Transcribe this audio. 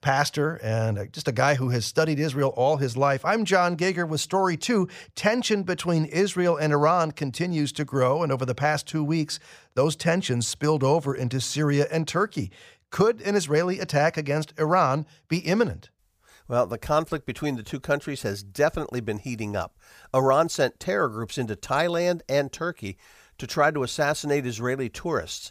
pastor, and just a guy who has studied Israel all his life. I'm John Gager with Story Two. Tension between Israel and Iran continues to grow, and over the past two weeks, those tensions spilled over into Syria and Turkey. Could an Israeli attack against Iran be imminent? Well, the conflict between the two countries has definitely been heating up. Iran sent terror groups into Thailand and Turkey to try to assassinate Israeli tourists.